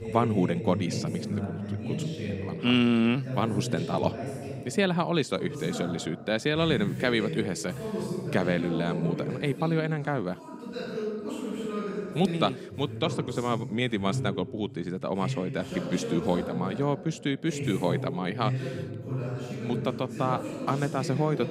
vanhuuden kodissa, miksi niitä kutsuttiin ennen vanhan. Mm. vanhusten talo, niin siellähän oli sitä yhteisöllisyyttä ja siellä oli, ne kävivät yhdessä kävelyllä ja muuta. No ei paljon enää käyvä. Mutta niin. tuosta mut kun se, mä mietin vaan sitä, kun puhuttiin siitä, että omahoitajatkin pystyy hoitamaan. Joo, pystyy, pystyy hoitamaan Ihan, Mutta tota, Annetaan se